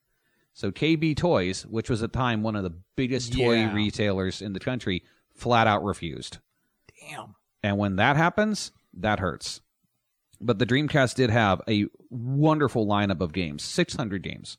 So KB Toys, which was at the time one of the biggest toy yeah. retailers in the country, flat out refused. Damn. And when that happens, that hurts. But the Dreamcast did have a wonderful lineup of games, 600 games,